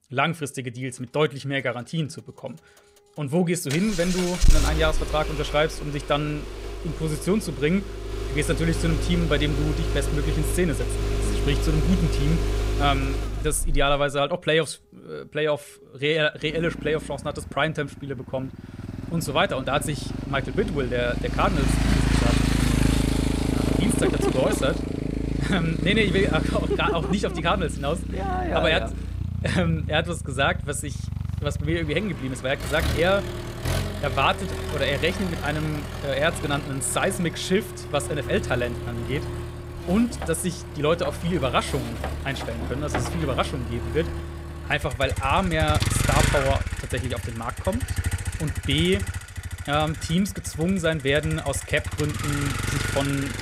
langfristige Deals mit deutlich mehr Garantien zu bekommen. Und wo gehst du hin, wenn du einen Einjahresvertrag unterschreibst, um sich dann in Position zu bringen? Du gehst natürlich zu einem Team, bei dem du dich bestmöglich in Szene setzen kannst, mhm. sprich zu einem guten Team, ähm, das idealerweise halt auch Playoffs, äh, playoff re- Playoff-Chancen hat, das Primetime-Spiele bekommt und so weiter. Und da hat sich Michael Bidwell, der der Cardinals-Teambesitzer, hat sich am äh, am Dienstag dazu geäußert. Ähm, nee, nee, ich will auch, auch nicht auf die Cardinals hinaus. Ja, ja, Aber er hat ja. ähm, etwas gesagt, was ich, was bei mir irgendwie hängen geblieben ist. Weil er hat gesagt, er er wartet, oder Er rechnet mit einem erzgenannten Seismic Shift, was NFL-Talent angeht, und dass sich die Leute auf viele Überraschungen einstellen können, also dass es viele Überraschungen geben wird, einfach weil A. mehr Star Power tatsächlich auf den Markt kommt und B. Ähm, Teams gezwungen sein werden, aus Cap-Gründen sich von